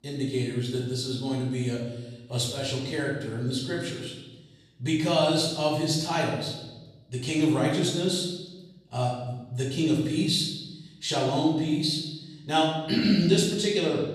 indicators that this is going to be a, a special character in the scriptures because of his titles the king of righteousness uh, the king of peace shalom peace now this particular